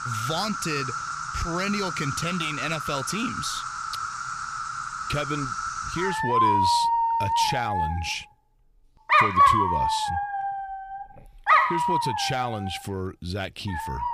vaunted, perennial, contending NFL teams. Kevin, here's what is a challenge for the two of us. Here's what's a challenge for Zach Kiefer,